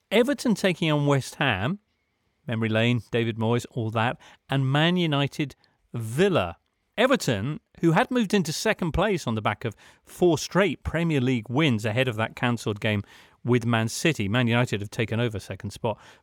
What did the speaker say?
Everton taking on West Ham. Memory Lane, David Moyes, all that, and Man United Villa. Everton, who had moved into second place on the back of four straight Premier League wins ahead of that cancelled game with Man City. Man United have taken over second spot